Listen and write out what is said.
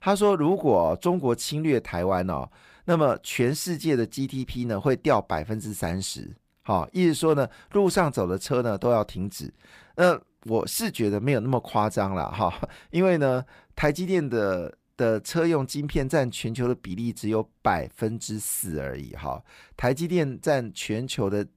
他说如果中国侵略台湾哦。那么全世界的 GDP 呢会掉百分之三十，好，意思说呢路上走的车呢都要停止。那我是觉得没有那么夸张了哈、哦，因为呢台积电的的车用晶片占全球的比例只有百分之四而已哈、哦，台积电占全球的